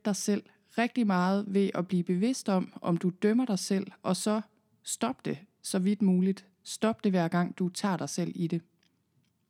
dig selv rigtig meget ved at blive bevidst om, om du dømmer dig selv, og så stop det så vidt muligt. Stop det hver gang du tager dig selv i det.